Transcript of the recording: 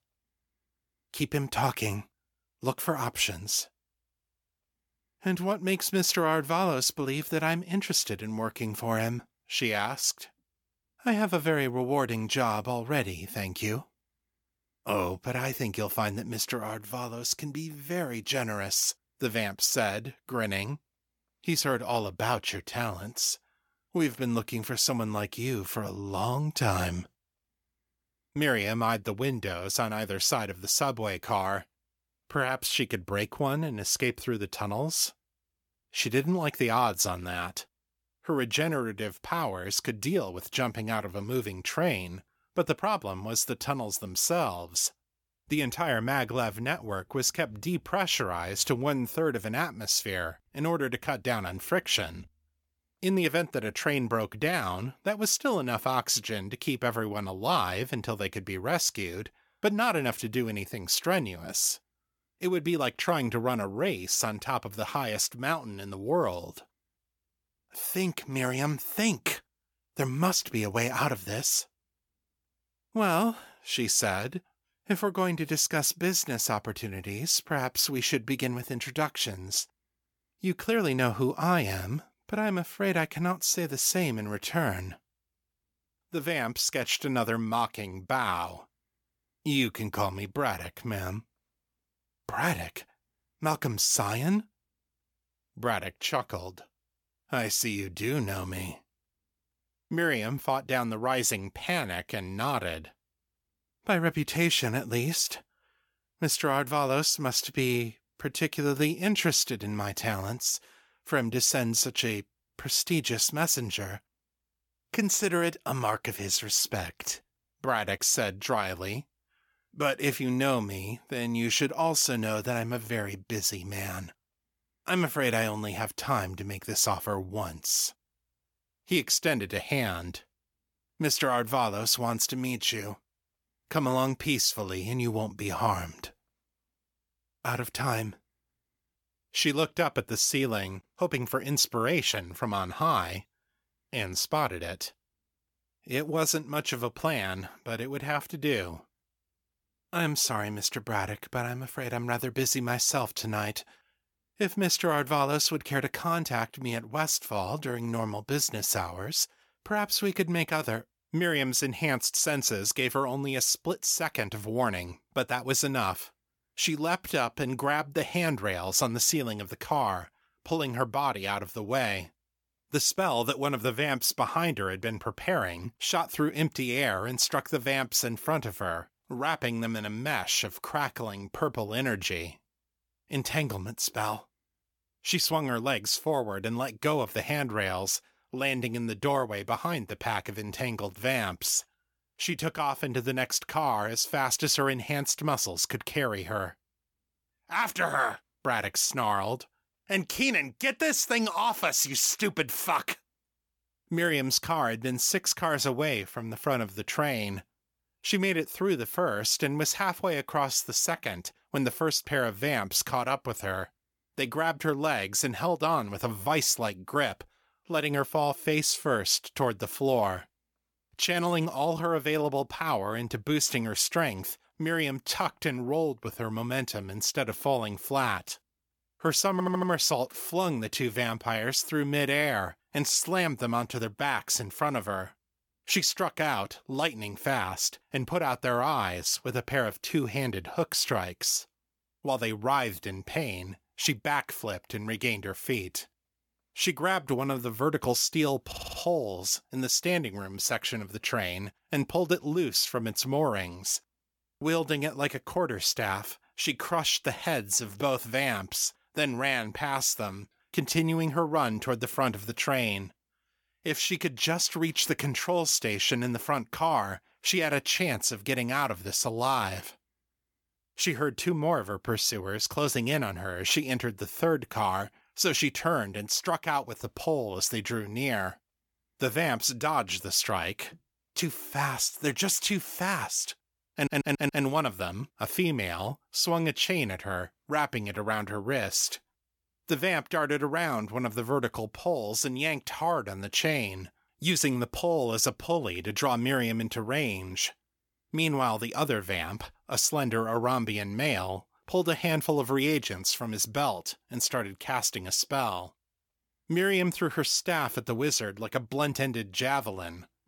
Keep him talking. Look for options. And what makes Mr. Ardvalos believe that I'm interested in working for him? she asked. I have a very rewarding job already, thank you. Oh, but I think you'll find that Mr. Ardvalos can be very generous. The vamp said, grinning. He's heard all about your talents. We've been looking for someone like you for a long time. Miriam eyed the windows on either side of the subway car. Perhaps she could break one and escape through the tunnels? She didn't like the odds on that. Her regenerative powers could deal with jumping out of a moving train, but the problem was the tunnels themselves. The entire maglev network was kept depressurized to one third of an atmosphere in order to cut down on friction. In the event that a train broke down, that was still enough oxygen to keep everyone alive until they could be rescued, but not enough to do anything strenuous. It would be like trying to run a race on top of the highest mountain in the world. Think, Miriam, think. There must be a way out of this. Well, she said. If we're going to discuss business opportunities, perhaps we should begin with introductions. You clearly know who I am, but I am afraid I cannot say the same in return. The vamp sketched another mocking bow. You can call me Braddock, ma'am. Braddock? Malcolm Sion? Braddock chuckled. I see you do know me. Miriam fought down the rising panic and nodded. By reputation, at least. Mr. Ardvalos must be particularly interested in my talents for him to send such a prestigious messenger. Consider it a mark of his respect, Braddock said dryly. But if you know me, then you should also know that I'm a very busy man. I'm afraid I only have time to make this offer once. He extended a hand. Mr. Ardvalos wants to meet you come along peacefully and you won't be harmed out of time she looked up at the ceiling hoping for inspiration from on high and spotted it it wasn't much of a plan but it would have to do i'm sorry mr braddock but i'm afraid i'm rather busy myself tonight if mr ardvalus would care to contact me at westfall during normal business hours perhaps we could make other Miriam's enhanced senses gave her only a split second of warning, but that was enough. She leapt up and grabbed the handrails on the ceiling of the car, pulling her body out of the way. The spell that one of the vamps behind her had been preparing shot through empty air and struck the vamps in front of her, wrapping them in a mesh of crackling purple energy. Entanglement spell. She swung her legs forward and let go of the handrails. Landing in the doorway behind the pack of entangled vamps. She took off into the next car as fast as her enhanced muscles could carry her. After her, Braddock snarled. And Keenan, get this thing off us, you stupid fuck! Miriam's car had been six cars away from the front of the train. She made it through the first and was halfway across the second when the first pair of vamps caught up with her. They grabbed her legs and held on with a vice like grip. Letting her fall face first toward the floor. Channeling all her available power into boosting her strength, Miriam tucked and rolled with her momentum instead of falling flat. Her somersault flung the two vampires through midair and slammed them onto their backs in front of her. She struck out, lightning fast, and put out their eyes with a pair of two handed hook strikes. While they writhed in pain, she backflipped and regained her feet. She grabbed one of the vertical steel poles in the standing room section of the train and pulled it loose from its moorings. Wielding it like a quarterstaff, she crushed the heads of both vamps, then ran past them, continuing her run toward the front of the train. If she could just reach the control station in the front car, she had a chance of getting out of this alive. She heard two more of her pursuers closing in on her as she entered the third car. So she turned and struck out with the pole as they drew near. The vamps dodged the strike. Too fast, they're just too fast! And one of them, a female, swung a chain at her, wrapping it around her wrist. The vamp darted around one of the vertical poles and yanked hard on the chain, using the pole as a pulley to draw Miriam into range. Meanwhile, the other vamp, a slender Arambian male, Pulled a handful of reagents from his belt and started casting a spell. Miriam threw her staff at the wizard like a blunt ended javelin,